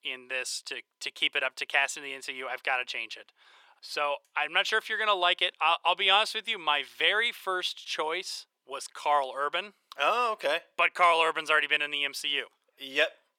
in this to, to keep it up to cast in the MCU, I've got to change it. So I'm not sure if you're going to like it. I'll, I'll be honest with you. My very first choice was Carl Urban. Oh, okay. But Carl Urban's already been in the MCU. Yep.